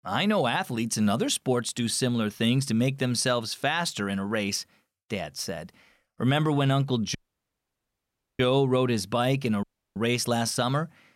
I know athletes in other sports do similar things to make themselves faster in a race, Dad said. Remember when Uncle Joe rode his bike in a race last summer?